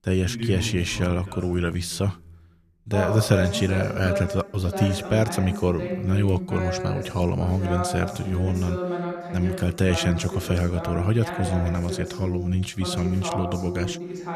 teljes kieséssel, akkor újra vissza. De, de szerencsére eltelt az a tíz perc, amikor, na jó, akkor most már úgy hallom a hangrendszert, hát. hogy honnan, nem kell teljesen csak a fejhallgatóra hagyatkoznom, hanem azért hallom, nincs visszhang, nincs lódobogás.